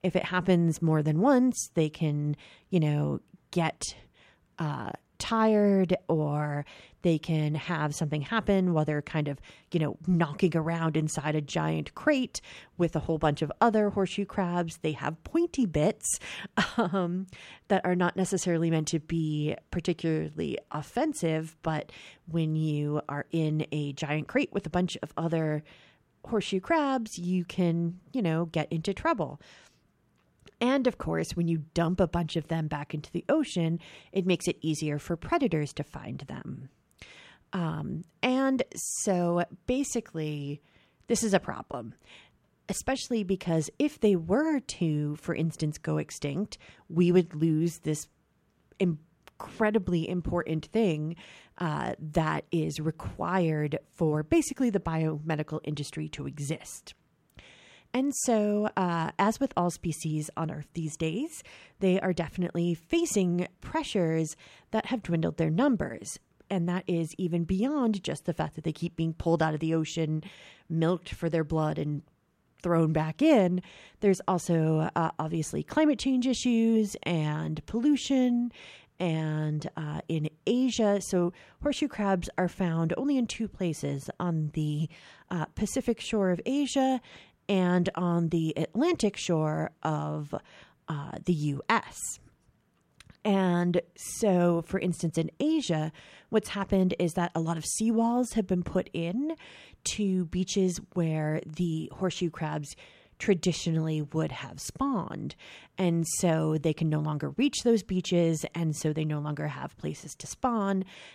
if it happens more than once they can you know get uh Tired, or they can have something happen while they're kind of, you know, knocking around inside a giant crate with a whole bunch of other horseshoe crabs. They have pointy bits um, that are not necessarily meant to be particularly offensive, but when you are in a giant crate with a bunch of other horseshoe crabs, you can, you know, get into trouble. And of course, when you dump a bunch of them back into the ocean, it makes it easier for predators to find them. Um, and so basically, this is a problem, especially because if they were to, for instance, go extinct, we would lose this incredibly important thing uh, that is required for basically the biomedical industry to exist. And so, uh, as with all species on Earth these days, they are definitely facing pressures that have dwindled their numbers. And that is even beyond just the fact that they keep being pulled out of the ocean, milked for their blood, and thrown back in. There's also uh, obviously climate change issues and pollution. And uh, in Asia, so horseshoe crabs are found only in two places on the uh, Pacific shore of Asia. And on the Atlantic shore of uh, the US. And so, for instance, in Asia, what's happened is that a lot of seawalls have been put in to beaches where the horseshoe crabs traditionally would have spawned. And so they can no longer reach those beaches, and so they no longer have places to spawn.